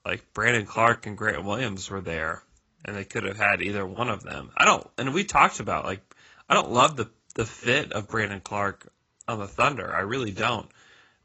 like Brandon Clark and Grant Williams were there, and they could have had either one of them. I don't, and we talked about like I don't love the the fit of brandon clark on the thunder i really don't